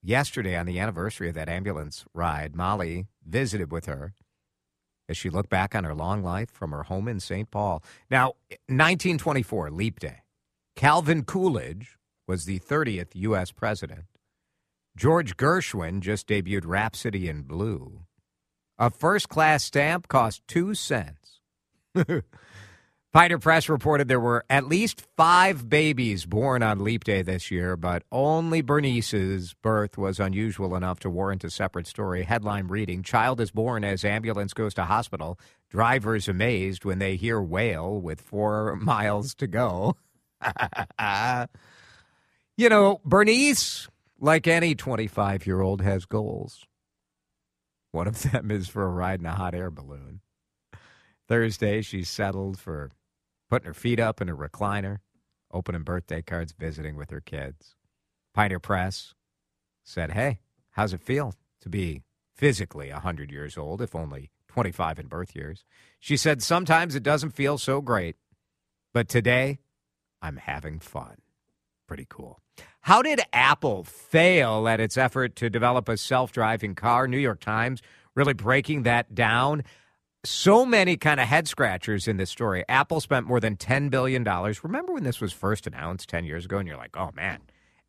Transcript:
Yesterday, on the anniversary of that ambulance ride, Molly visited with her as she looked back on her long life from her home in St. Paul. Now, 1924, Leap Day, Calvin Coolidge was the 30th U.S. president. George Gershwin just debuted Rhapsody in Blue. A first class stamp cost two cents. Fighter Press reported there were at least five babies born on Leap Day this year, but only Bernice's birth was unusual enough to warrant a separate story. Headline reading Child is born as ambulance goes to hospital. Drivers amazed when they hear wail with four miles to go. you know, Bernice, like any twenty five year old, has goals. One of them is for a ride in a hot air balloon. Thursday, she's settled for Putting her feet up in a recliner, opening birthday cards, visiting with her kids. Piner Press said, Hey, how's it feel to be physically a hundred years old, if only twenty-five in birth years? She said, Sometimes it doesn't feel so great, but today I'm having fun. Pretty cool. How did Apple fail at its effort to develop a self-driving car? New York Times really breaking that down so many kind of head scratchers in this story apple spent more than ten billion dollars remember when this was first announced ten years ago and you're like oh man